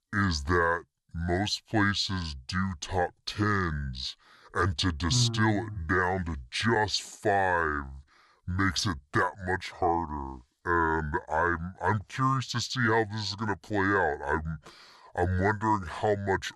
is that most places do top 10s and to distill mm-hmm. it down to just 5 makes it that much harder and I'm I'm curious to see how this is going to play out. I'm I'm wondering how much